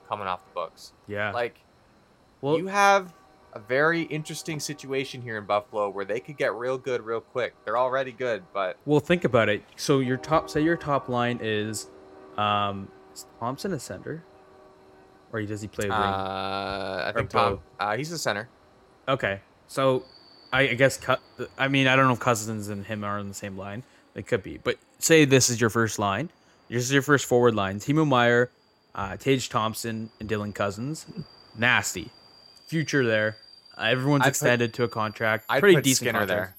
coming off the books. Yeah, like. Well You have a very interesting situation here in Buffalo, where they could get real good real quick. They're already good, but well, think about it. So your top, say your top line is, um, is Thompson a center, or does he play? A uh, I think Tom, uh, he's a center. Okay, so I, I guess I mean I don't know if Cousins and him are on the same line. They could be, but say this is your first line. This is your first forward line: Timo Meyer, uh, Tage Thompson, and Dylan Cousins. Nasty future there uh, everyone's extended I put, to a contract I'd pretty decent Skinner contract. there